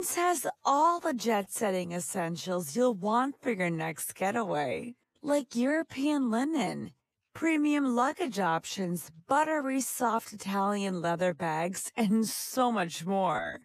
has all the jet-setting essentials you'll want for your next getaway, like European linen, premium luggage options, buttery soft Italian leather bags, and so much more.